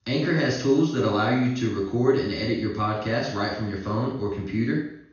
Anchor has tools that allow you to record and edit your podcast right from your phone or computer.